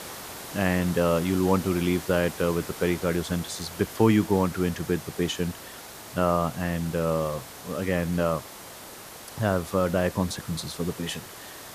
and uh, you'll want to relieve that uh, with the pericardiocentesis before you go on to intubate the patient uh, and uh, again uh, have uh, dire consequences for the patient